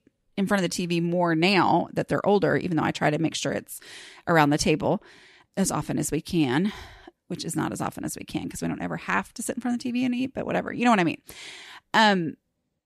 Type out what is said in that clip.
in front of the TV more now that they're older even though I try to make sure it's around the table as often as we can which is not as often as we can because we don't ever have to sit in front of the TV and eat but whatever you know what I mean um